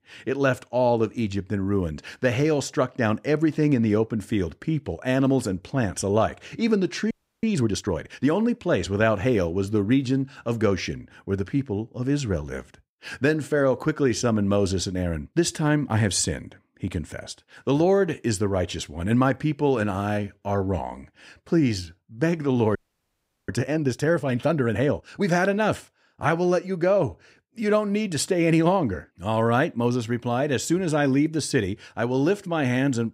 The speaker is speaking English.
It left all of Egypt in ruins. The hail struck down everything in the open field people, animals, and plants alike. Even the trees were destroyed. The only place without hail was the region of Goshen, where the people of Israel lived. Then Pharaoh quickly summoned Moses and Aaron. This time I have sinned, he confessed. The Lord is the righteous one, and my people and I are wrong. Please beg the Lord to end this terrifying thunder and hail. We've had enough. I will let you go. You don't need to stay any longer. All right, Moses replied. As soon as I leave the city, I will lift my hands and